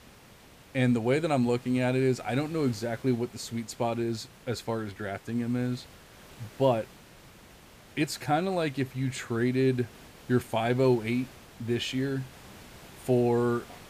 and the way that i'm looking at it is i don't know exactly what the sweet spot is as far as drafting him is but it's kind of like if you traded your 508 this year for